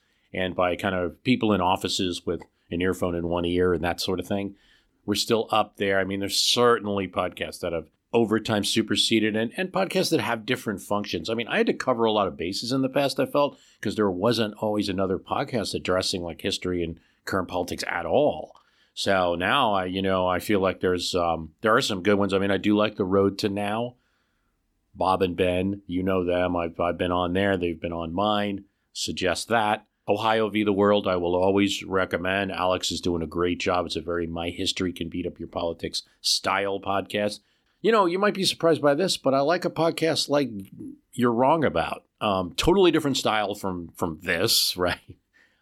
and by kind of people in offices with an earphone in one ear and that sort of thing. We're still up there. I mean, there's certainly podcasts that have over time superseded and, and podcasts that have different functions. I mean, I had to cover a lot of bases in the past. I felt because there wasn't always another podcast addressing like history and current politics at all. So now I you know I feel like there's um, there are some good ones. I mean, I do like the Road to Now bob and ben you know them I've, I've been on there they've been on mine suggest that ohio v the world i will always recommend alex is doing a great job it's a very my history can beat up your politics style podcast you know you might be surprised by this but i like a podcast like you're wrong about um, totally different style from from this right